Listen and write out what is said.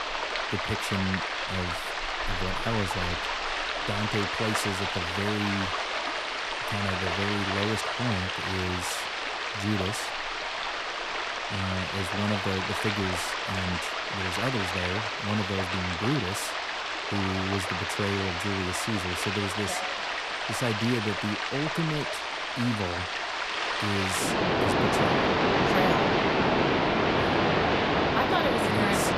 depiction of of what hell is like, Dante places at the very – kind of the very lowest point is Judas – uh, is one of the, the figures and there's others there, one of those being Brutus, who was the betrayer of Julius Caesar. So there's this this idea that the ultimate evil is is betrayal. Betrayal. Yeah. I thought it was and